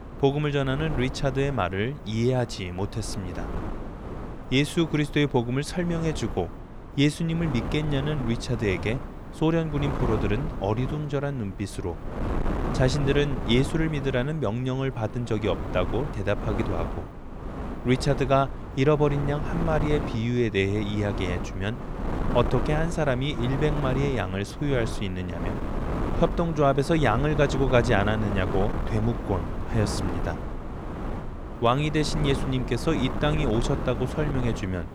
복음을 전하는 리차드의 말을 이해하지 못했습니다. 예수 그리스도의 복음을 설명해주고 예수님을 믿겠냐는 리차드에게 소련군인 포로들은 어리둥절한 눈빛으로 자신들은 예수를 믿으라는 명령을 받은 적이 없다고 대답하기도 하고 리차드가 잃어버린 양한 마리의 비유에 대해 이야기해 주면 어떻게 한 사람이 100마리의 양을 소유할 수 있느냐며 협동조합에서 양을 가지고 가지 않았느냐고 되묻곤 하였습니다. 왕이 되신 예수님께서 이 땅이 오셨다고 설명해 주면